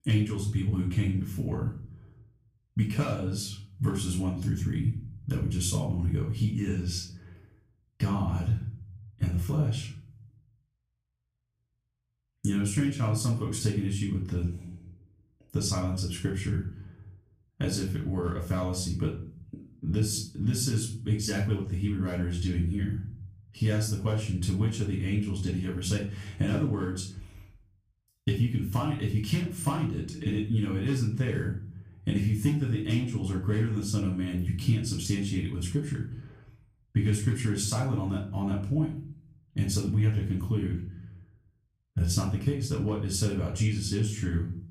angels and people who came before because verses 1 through 3 that we just saw a moment ago he is god in the flesh you know, it's strange how some folks take an issue with the the silence of Scripture as if it were a fallacy. But this this is exactly what the Hebrew writer is doing here. He asks the question: To which of the angels did he ever say? In other words, if you can find if you can't find it, it, you know it isn't there. And if you think that the angels are greater than the Son of Man, you can't substantiate it with Scripture because Scripture is silent on that on that point. And so we have to conclude. It's not the case that what is said about Jesus is true,